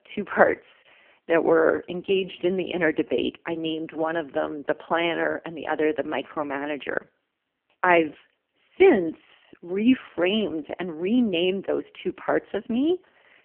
two parts that were engaged in the inner debate. I named one of them the planner and the other the micromanager. I've since reframed and renamed those two parts of me